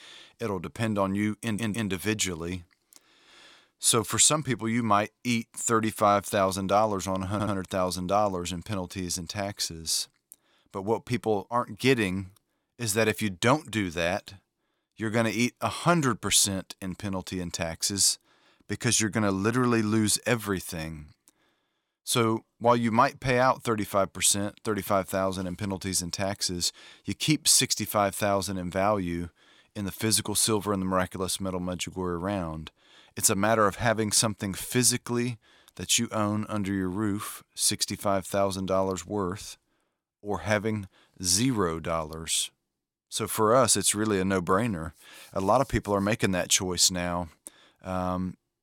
It'll depend on you individually. So for some people, you might eat $35,000 on $100,000 in penalties and taxes. But what people aren't getting. Is that if you don't do that, you're gonna eat hundred percent in penalty and taxes because you're gonna literally lose everything. So while you might pay out 35%, thirty-five percent, thirty-five thousand in penalties and taxes, you keep sixty-five thousand in value in the physical silver and the miraculous metal medigory around. It's a matter of having something physically that you own under your roof, sixty-five thousand dollars worth, or having zero dollars so for us it's really a no-brainer a lot of people are making that choice now um,